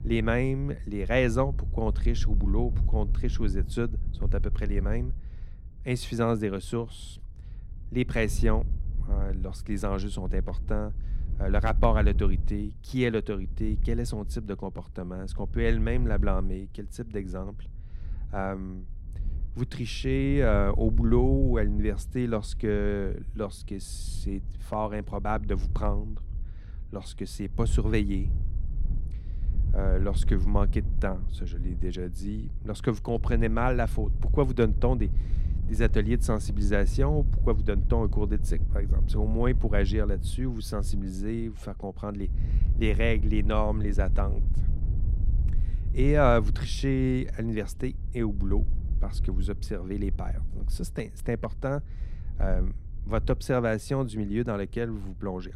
les mêmes. Les raisons pourquoi on triche au boulot, pourquoi on triche aux études, sont à peu près les mêmes. Insuffisance des ressources, les pressions, hein, lorsque les enjeux sont importants. Euh, le rapport à l'autorité, qui est l'autorité, quel est son type de comportement, est-ce qu'on peut elle-même la blâmer, quel type d'exemple. Euh, vous trichez euh, au boulot ou à l'université lorsque, lorsque c'est fort improbable de vous prendre, lorsque c'est pas surveillé, euh, lorsque vous manquez de temps, ça je l'ai déjà dit. Lorsque vous comprenez mal la faute, pourquoi vous donne-t-on des... Des ateliers de sensibilisation, pourquoi vous donne-t-on un cours d'éthique, par exemple? C'est au moins pour agir là-dessus, vous sensibiliser, vous faire comprendre les, les règles, les normes, les attentes. Et euh, vous trichez à l'université et au boulot parce que vous observez les pertes. Donc ça, c'est, in- c'est important, euh, votre observation du milieu dans lequel vous vous